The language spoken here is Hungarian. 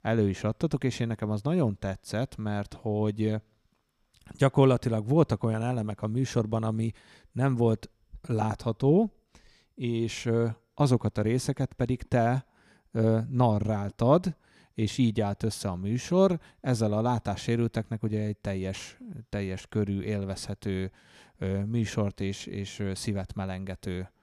Elő is adtatok, és én nekem az nagyon tetszett, mert hogy gyakorlatilag voltak olyan elemek a műsorban, ami nem volt látható, és azokat a részeket pedig te narráltad, és így állt össze a műsor. Ezzel a látássérülteknek ugye egy teljes, teljes körű élvezhető műsort és, és szívet melengető